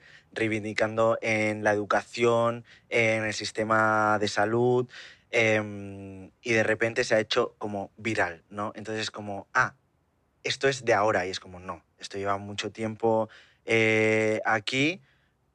reivindicando en la educación, en el sistema de salud, eh, y de repente se ha hecho como viral, ¿no? Entonces es como, ¡ah! Esto es de ahora y es como no, esto lleva mucho tiempo eh, aquí,